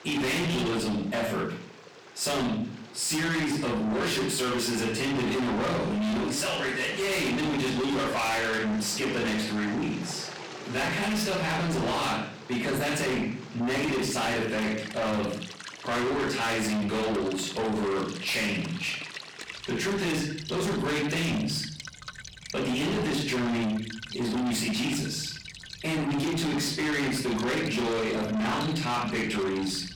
evangelism effort, some series of worship services attended in a row. And you know, we celebrate that, yay, and then we just lose our fire and skip the next three weeks. That kind of stuff happens a lot because that's a negative side effect of. Prioritizing goals over change. The truth is, those are great things. But the end of this journey is when you see Jesus. And we get to experience the great joy of mountaintop victories